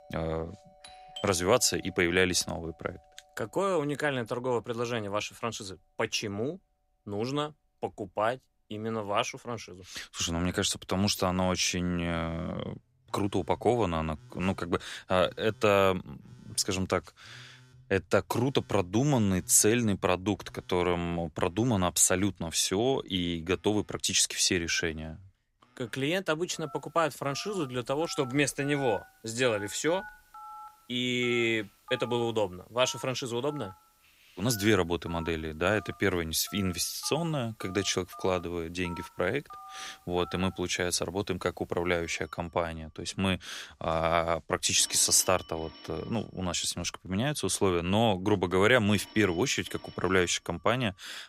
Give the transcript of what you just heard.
развиваться и появлялись новые проекты. Какое уникальное торговое предложение вашей франшизы? Почему нужно покупать именно вашу франшизу? Слушай, ну, мне кажется, потому что она очень э, круто упакована. Она, ну, как бы, э, это, скажем так... Это круто продуманный, цельный продукт, которым продумано абсолютно все и готовы практически все решения. Как клиент обычно покупает франшизу для того, чтобы вместо него сделали все и это было удобно. Ваша франшиза удобная? У нас две работы-модели. Да. Это первая инвестиционная, когда человек вкладывает деньги в проект. Вот, и мы, получается, работаем как управляющая компания. То есть мы а, практически со старта... Вот, ну, у нас сейчас немножко поменяются условия, но, грубо говоря, мы в первую очередь как управляющая компания